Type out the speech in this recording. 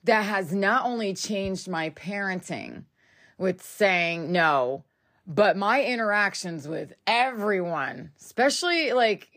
that has not only changed my parenting with saying no, but my interactions with everyone, especially like,